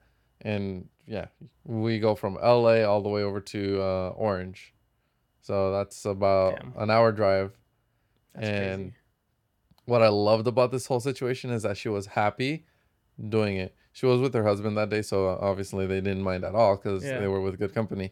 And yeah, we go from LA all the way over to uh Orange, so that's about Damn. an hour drive. That's and crazy. what I loved about this whole situation is that she was happy, doing it. She was with her husband that day, so obviously they didn't mind at all because yeah. they were with good company.